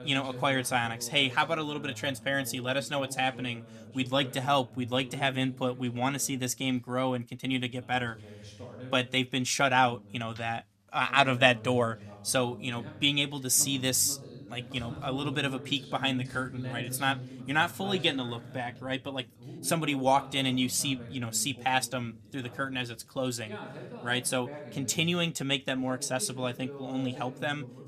you know acquired psionics hey how about a little bit of transparency let us know what's happening we'd like to help we'd like to have input we want to see this game grow and continue to get better but they've been shut out you know that uh, out of that door so you know being able to see this like you know a little bit of a peek behind the curtain right it's not you're not fully getting a look back right but like Somebody walked in, and you see, you know, see past them through the curtain as it's closing, right? So, continuing to make that more accessible, I think, will only help them,